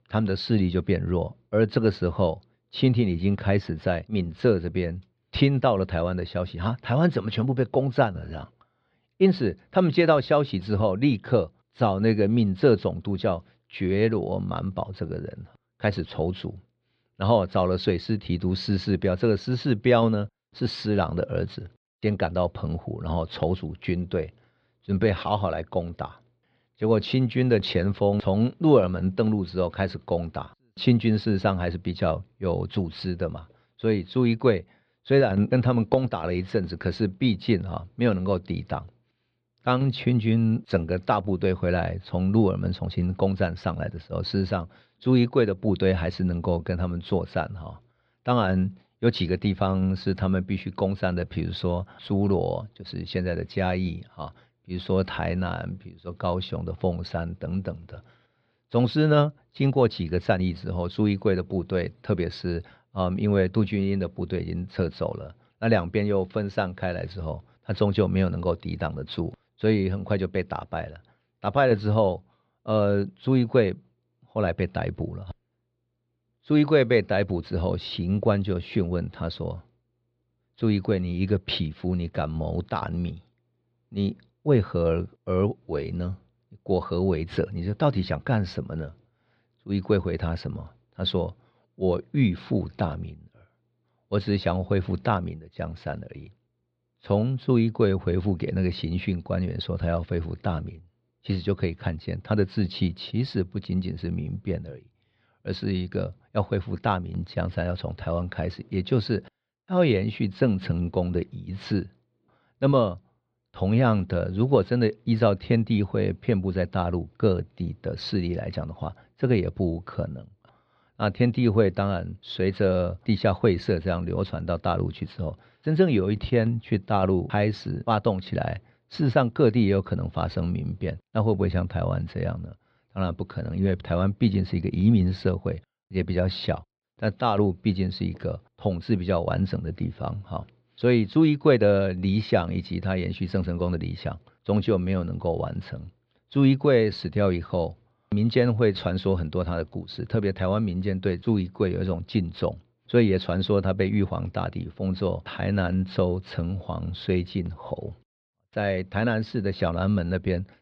他们的势力就变弱，而这个时候。清廷已经开始在闽浙这边听到了台湾的消息，哈，台湾怎么全部被攻占了这样？因此，他们接到消息之后，立刻找那个闽浙总督叫觉罗满宝这个人开始筹组，然后找了水师提督施世标，这个施世标呢是施琅的儿子，先赶到澎湖，然后筹组军队，准备好好来攻打。结果，清军的前锋从鹿耳门登陆之后，开始攻打。清军事实上还是比较有组织的嘛，所以朱一贵虽然跟他们攻打了一阵子，可是毕竟哈，没有能够抵挡。当清军整个大部队回来，从鹿耳门重新攻占上来的时候，事实上朱一贵的部队还是能够跟他们作战哈。当然有几个地方是他们必须攻占的，比如说诸罗，就是现在的嘉义哈；比如说台南，比如说高雄的凤山等等的。总之呢，经过几个战役之后，朱一贵的部队，特别是，嗯，因为杜军英的部队已经撤走了，那两边又分散开来之后，他终究没有能够抵挡得住，所以很快就被打败了。打败了之后，呃，朱一贵后来被逮捕了。朱一贵被逮捕之后，刑官就讯问他说：“朱一贵，你一个匹夫，你敢谋大逆，你为何而为呢？”我何为者？你说到底想干什么呢？朱一贵回答他什么？他说：“我欲复大明耳，我只是想恢复大明的江山而已。”从朱一贵回复给那个刑讯官员说他要恢复大明，其实就可以看见他的志气，其实不仅仅是民变而已，而是一个要恢复大明江山，要从台湾开始，也就是要延续郑成功的遗志。那么。同样的，如果真的依照天地会遍布在大陆各地的势力来讲的话，这个也不无可能。那天地会当然随着地下会社这样流传到大陆去之后，真正有一天去大陆开始发动起来，事实上各地也有可能发生民变。那会不会像台湾这样呢？当然不可能，因为台湾毕竟是一个移民社会，也比较小。但大陆毕竟是一个统治比较完整的地方，哈。所以朱一桂的理想以及他延续郑成功的理想，终究没有能够完成。朱一桂死掉以后，民间会传说很多他的故事，特别台湾民间对朱一桂有一种敬重，所以也传说他被玉皇大帝封作台南州城隍绥靖侯，在台南市的小南门那边